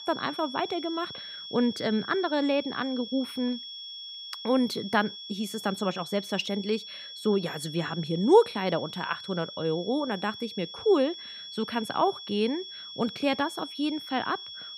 dann einfach weitergemacht und ähm, andere Läden angerufen. Und dann hieß es dann zum Beispiel auch selbstverständlich, so, ja, also wir haben hier nur Kleider unter 800 Euro. Und dann dachte ich mir, cool, so kann es auch gehen und klär das auf jeden Fall ab.